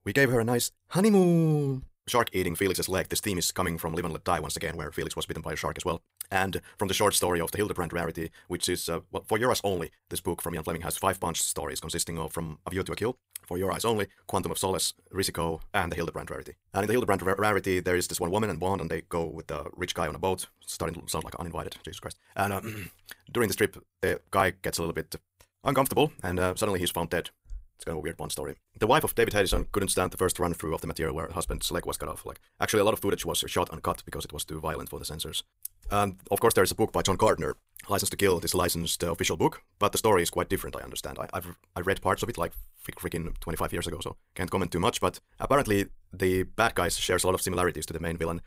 we gave her a nice honeymoon. Shark eating Felix's leg, this theme is coming from Live and Let Die once again, where Felix was bitten by a shark as well. And from the short story of the Hildebrand rarity, which is, uh, well, for Euros only, this book from Ian Fleming has five bunch stories consisting of From a View to a Kill, For Your Eyes Only, Quantum of Solace, Risico, and The Hildebrand Rarity. And in The Hildebrand Rarity, there is this one woman and Bond, and they go with the rich guy on a boat. It's starting to sound like an uninvited Jesus Christ. And uh, during this trip, the guy gets a little bit uncomfortable, and uh, suddenly he's found dead. It's kind of a weird Bond story. The wife of David Hedison couldn't stand the first run-through of the material where her husband's leg was cut off. Like, actually a lot of footage was shot and cut because it was too violent for the censors. And, of course there is a book by John Gardner, License to Kill, this licensed official book, but the story is quite different, I understand. I, I've I read parts of it, like freaking 25 years ago, so can't comment too much, but apparently... The bad guys shares a lot of similarities to the main villain